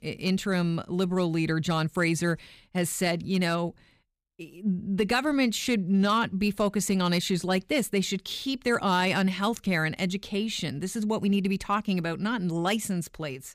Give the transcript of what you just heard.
interim liberal leader, John Fraser, has said, you know, the government should not be focusing on issues like this. They should keep their eye on healthcare and education. This is what we need to be talking about, not in license plates